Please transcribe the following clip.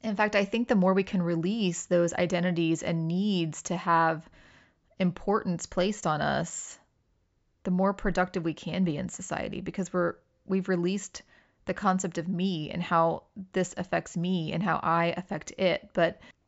in fact i think the more we can release those identities and needs to have importance placed on us the more productive we can be in society because we're we've released the concept of me and how this affects me and how I affect it. But